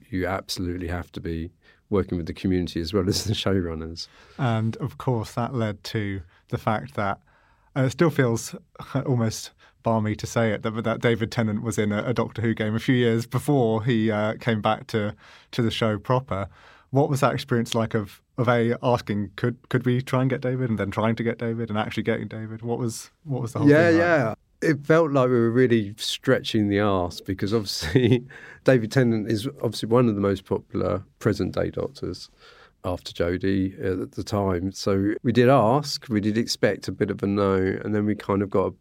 you absolutely have to be working with the community as well as the showrunners. And of course, that led to the fact that, uh, it still feels almost balmy to say it that that David Tennant was in a, a Doctor Who game a few years before he uh, came back to to the show proper. What was that experience like? Of, of a asking could could we try and get David, and then trying to get David, and actually getting David. What was what was the whole yeah thing like? yeah. It felt like we were really stretching the arse because obviously, David Tennant is obviously one of the most popular present day doctors after Jodie at the time. So we did ask, we did expect a bit of a no, and then we kind of got